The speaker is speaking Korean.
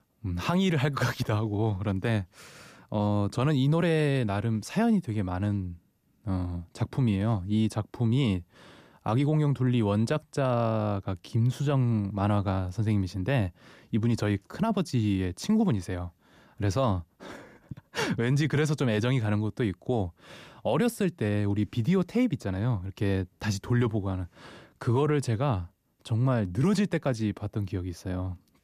음, 항의를 할것 같기도 하고 그런데 어, 저는 이 노래 나름 사연이 되게 많은 어, 작품이에요. 이 작품이 아기 공룡 둘리 원작자가 김수정 만화가 선생님이신데 이분이 저희 큰아버지의 친구분이세요. 그래서... 왠지 그래서 좀 애정이 가는 것도 있고 어렸을 때 우리 비디오 테이프 있잖아요. 이렇게 다시 돌려보고 하는 그거를 제가 정말 늘어질 때까지 봤던 기억이 있어요.